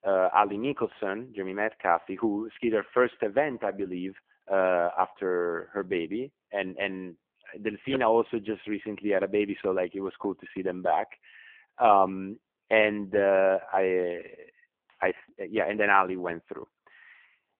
uh, Ali Nicholson, Jamie Metcalfe, who skied her first event, I believe, uh, after her baby, and and. Delfina yep. also just recently had a baby, so like it was cool to see them back. Um, and uh, I, I, yeah, and then Ali went through.